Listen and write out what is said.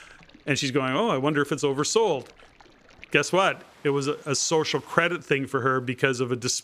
And she's going, Oh, I wonder if it's oversold. Guess what? It was a, a social credit thing for her because of a